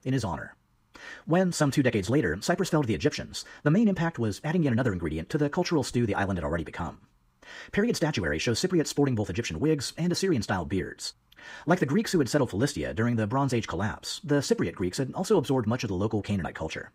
in his honor. When, some two decades later, Cyprus fell to the Egyptians, the main impact was adding yet another ingredient to the cultural stew the island had already become. Period statuary shows Cypriots sporting both Egyptian wigs and Assyrian-style beards. Like the Greeks who had settled Philistia during the Bronze Age collapse, the Cypriot Greeks had also absorbed much of the local Canaanite culture.